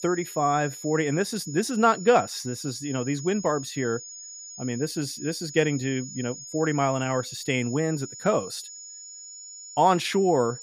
35 40 and this is this is not gusts this is you know these wind barbs here i mean this is this is getting to you know 40 mile an hour sustained winds at the coast onshore